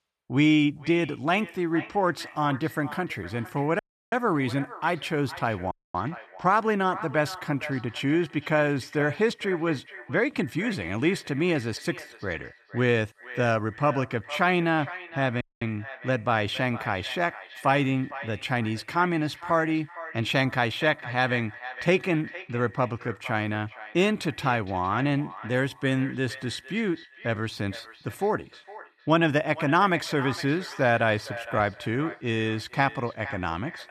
We did lengthy reports on different countries, and for whatever reason, I chose Taiwan. Probably not the best country to choose because their history was very confusing, at least to me as a sixth grader, with the Republic of China having led by Chiang Kai shek fighting the Chinese Communist Party. And Chiang Kai shek having taken the Republic of China into Taiwan. And there's been this dispute ever since the 40s. One of the economic services that I subscribe to is Capital Economics.